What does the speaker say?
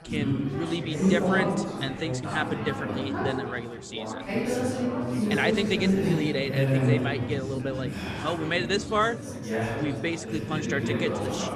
can really be different, and things can happen differently than the regular season. And I think they get to the elite eight. And I think they might get a little bit like, well, we made it this far. We've basically punched our ticket to the